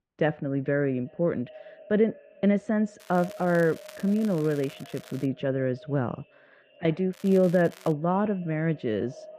definitely very important. But in in a sense of our communal relationships with each other as well, I do feel that a lot of